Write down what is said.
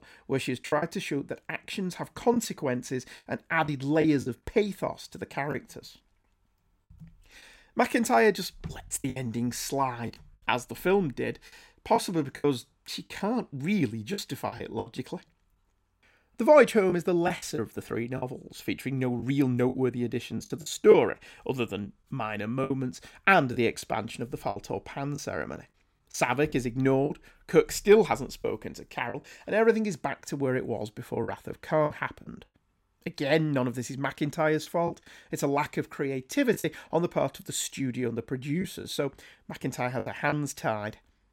where she has tried to show that actions have consequences and added layers of pathos to the characters. mcintyre just lets the ending slide, as the film did, possibly because she can't really justify it logically. the voyage home is the lesser of the three novels, featuring no real noteworthy additions to the story, other than minor moments and the expansion of the falto pan ceremony. Savick is ignored, Cook still hasn't spoken to Carol, and everything is back to where it was before Wrath of Khan happened. Again, none of this is McIntyre's fault. It's a lack of creativity on the part of the studio and the producers, so McIntyre has her hands tied.